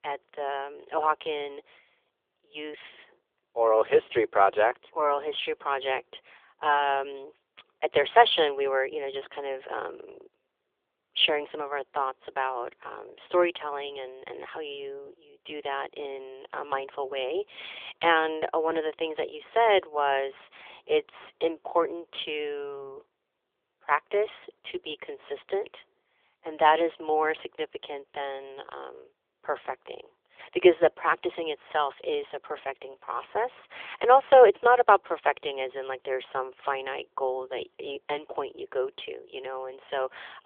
at the um, O'Hawkin Youth Oral History Project, Oral History Project, um, at their session, we were, you know, just kind of um, sharing some of our thoughts about um, storytelling and and how you you do that in a mindful way. And uh, one of the things that you said was it's important to practice to be consistent, and that is more significant than. Um, perfecting, because the practicing itself is a perfecting process. And also, it's not about perfecting as in like, there's some finite goal that you endpoint you go to, you know, and so